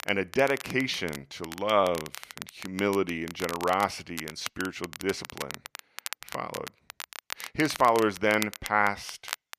and a dedication to love and humility and generosity and spiritual discipline followed. His followers then passed